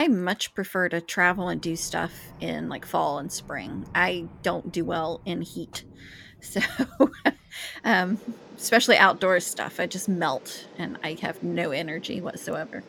i much prefer to travel and do stuff in like fall and spring i don't do well in heat so um especially outdoor stuff i just melt and i have no energy whatsoever